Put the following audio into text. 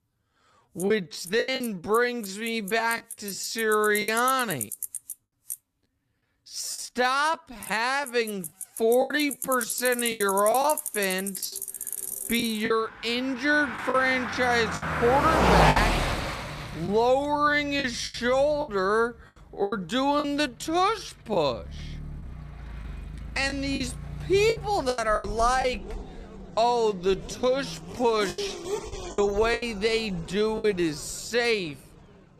which then brings me back to Sirianni. Stop having forty percent of your offense be your injured franchise quarterback. Lowering his shoulder or doing the tush push, and these people that are like, "Oh, the tush push—the way they do it—is safe."